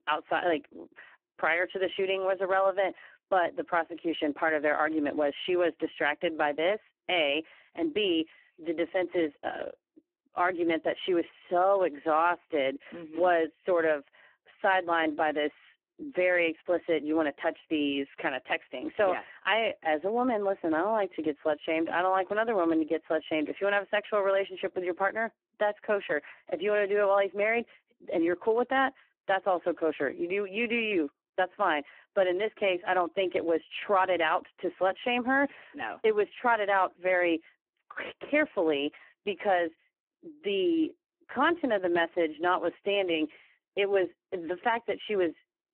outside like prior to the shooting was irrelevant but the prosecution part of their argument was she was distracted by this a and b the defense's uh, argument that she was so exhausted mm-hmm. was sort of sidelined by this very explicit you want to touch these kind of texting so yeah. i as a woman listen i don't like to get slut shamed i don't like when other women get slut shamed if you want to have a sexual relationship with your partner that's kosher if you want to do it while he's married and you're cool with that that's also kosher you do you do you that's fine. But in this case, I don't think it was trotted out to slut shame her. No. It was trotted out very carefully because the content of the message, notwithstanding, it was the fact that she was.